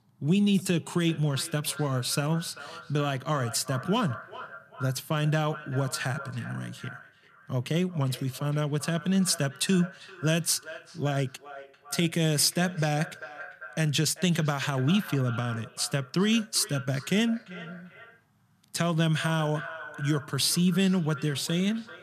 We need to create more steps for ourselves. Be like, all right, step one, let's find out what's happening right here. Okay. Once we find out what's happening, step two, let's like take a step back and just think about how we feel about it step three step back in mm-hmm. tell them how you're perceiving what they're saying